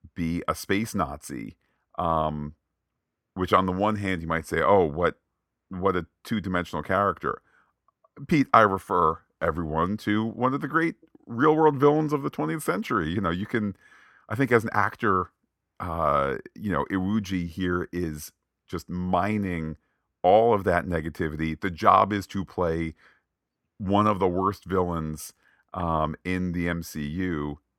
be a space Nazi. Um, which on the one hand you might say, oh, what what a two-dimensional character. Pete, I refer everyone to one of the great real-world villains of the 20th century. You know, you can I think as an actor uh you know, Iwuji here is just mining all of that negativity. The job is to play one of the worst villains um in the MCU